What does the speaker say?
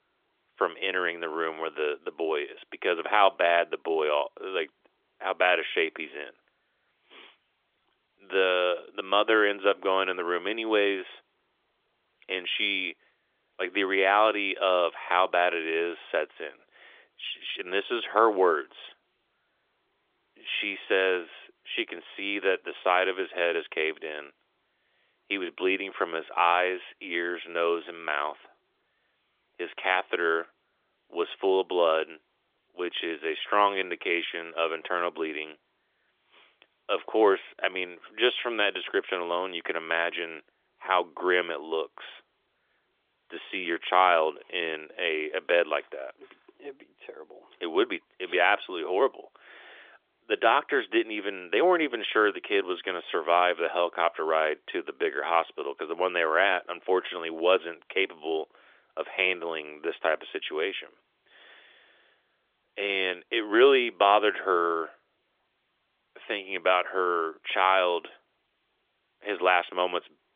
from entering the room where the, the boy is, because of how bad the boy like how bad a shape he's in the The mother ends up going in the room anyways, and she like the reality of how bad it is sets in. She, and this is her words. She says she can see that the side of his head is caved in. He was bleeding from his eyes, ears, nose, and mouth. His catheter was full of blood, which is a strong indication of internal bleeding. Of course, I mean just from that description alone you can imagine how grim it looks to see your child in a, a bed like that. It'd be terrible. It would be it'd be absolutely horrible. The doctors didn't even they weren't even sure the kid was going to survive the helicopter ride to the bigger hospital because the one they were at unfortunately wasn't capable of handling this type of situation. And it really bothered her thinking about her child his last moments